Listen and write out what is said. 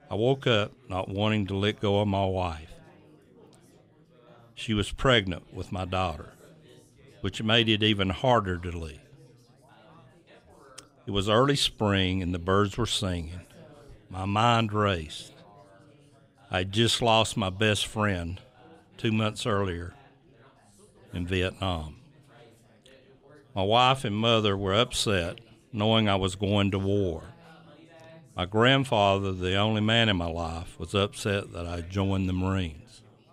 I woke up not wanting to let go of my wife. She was pregnant with my daughter, which made it even harder to leave. It was early spring and the birds were singing. My mind raced. I had just lost my best friend two months earlier in Vietnam. My wife and mother were upset knowing I was going to war. My grandfather, the only man in my life, was upset that I joined the Marines.